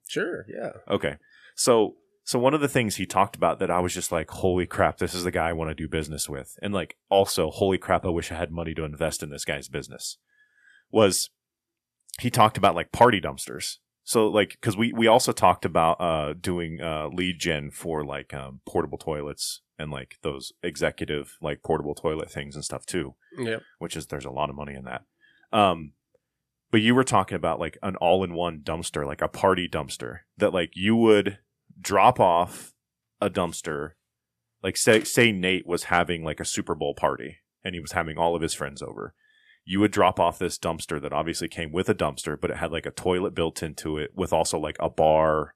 Sure. Yeah. Okay. So, so one of the things he talked about that I was just like, holy crap, this is the guy I want to do business with. And like, also, holy crap, I wish I had money to invest in this guy's business was he talked about like party dumpsters. So like cuz we we also talked about uh doing uh lead gen for like um portable toilets and like those executive like portable toilet things and stuff too. Yeah. Which is there's a lot of money in that. Um but you were talking about like an all-in-one dumpster like a party dumpster that like you would drop off a dumpster like say, say Nate was having like a Super Bowl party and he was having all of his friends over. You would drop off this dumpster that obviously came with a dumpster, but it had like a toilet built into it with also like a bar